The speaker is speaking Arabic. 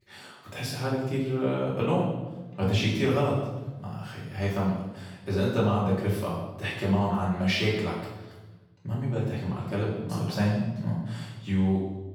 وتحسي حالك كثير الون هذا شيء كثير غلط ما اخي هيثم اذا انت ما عندك رفقه تحكي معهم عن مشاكلك ما مين بدك تحكي مع الكلب مع بسينه يو